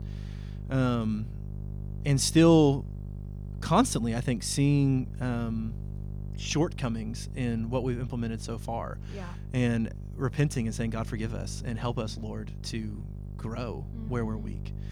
Um and still constantly, I think, seeing um Shortcomings in what we've implemented so far, yeah, and repenting and saying, God, forgive us and help us, mm-hmm. Lord, to grow mm-hmm. where we're weak